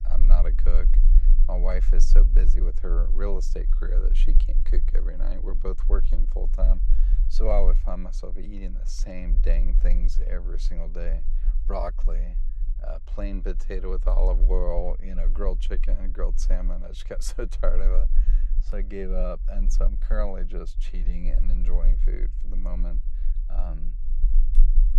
I'm not a cook. My wife is so busy with her real estate career that she can't cook every night. We're both working full time. So, I would find myself eating the same dang things every single day broccoli. Uh, plain potato with olive oil you know grilled chicken grilled salmon i just got so tired of it so i gave up and so i'm currently just cheating and enjoying food for the moment um